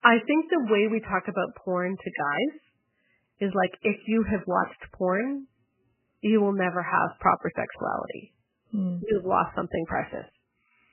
I think the way we talk about porn to guys is like if you have watched porn, you will never have proper sexuality, mm. you've lost something precious.